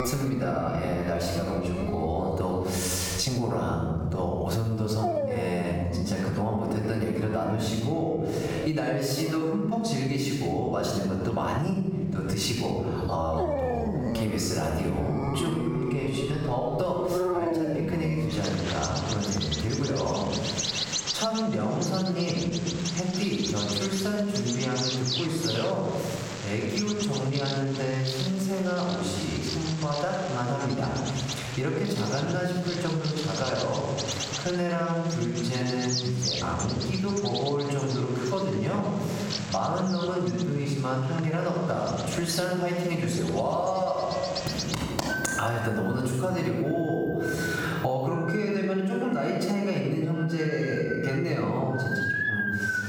예, 날씨가 너무 좋고 또 친구랑 또 오선도선 예, 진짜 그동안 못했던 얘기로 나누시고 이 날씨도 흠뻑 즐기시고 맛있는 것도 많이 또 드시고 어또 KBS 라디오 쭉 함께해주시면 더욱 더 알찬 피크닉이 되지 않을까 그런 생각이 들고요. 천명선님. 햇띠, 저 출산 준비하며 듣고 있어요. 애기 옷 정리하는데 신생아 옷이 손바닥만 합니다. 이렇게 작았나 싶을 정도로 작아요. 큰애랑 둘째는 이제 안기도 버거울 정도로 크거든요. 마흔 넘은 늦둥이지만 한계란 없다. 출산 화이팅 해주세요. 와! 아, 일단 너무나 축하드리고. 어 그렇게 되면은 조금 나이 차이가 있는 형제겠네요 진짜 조금